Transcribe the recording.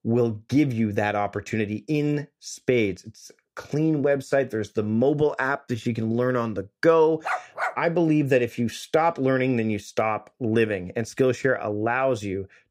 will give you that opportunity in spades. It's a clean website, there's the mobile app that you can learn on the go i believe that if you stop learning then you stop living and skillshare allows you